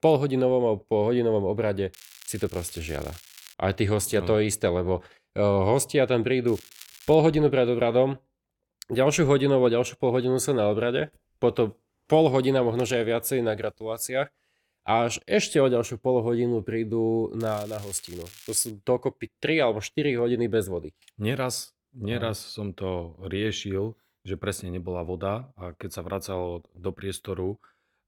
polhodinovom po hodinovom obrade si to proste žiada. Aj tí hostia no. to je isté, lebo uh, hostia tam prídu pol hodinu pred obradom, Ďalšiu hodinu, o ďalšiu pol sa na obrade, potom pol hodina, možno že aj viacej na gratuláciách a ešte o ďalšiu polhodinu hodinu prídu na, na hostinu. To sú to 3 alebo 4 hodiny bez vody. Neraz no. som to riešil, že presne nebola voda a keď sa vracalo do priestoru,